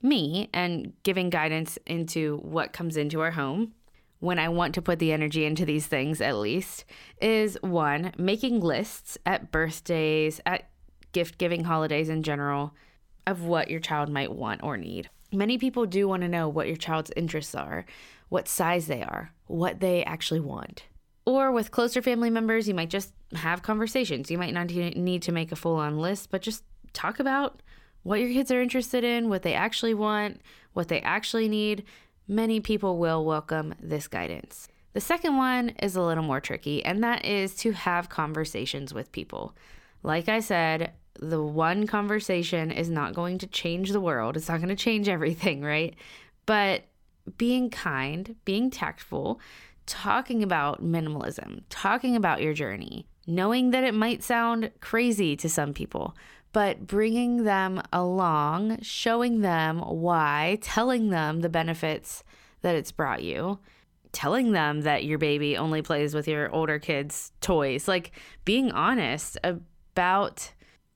me and giving guidance into what comes into our home when I want to put the energy into these things, at least, is one, making lists at birthdays, at gift giving holidays in general, of what your child might want or need. Many people do wanna know what your child's interests are, what size they are, what they actually want. Or with closer family members, you might just have conversations. You might not need to make a full on list, but just talk about what your kids are interested in, what they actually want, what they actually need. Many people will welcome this guidance. The second one is a little more tricky, and that is to have conversations with people. Like I said, the one conversation is not going to change the world. It's not going to change everything, right? But being kind, being tactful, talking about minimalism, talking about your journey, knowing that it might sound crazy to some people. But bringing them along, showing them why, telling them the benefits that it's brought you, telling them that your baby only plays with your older kids' toys, like being honest about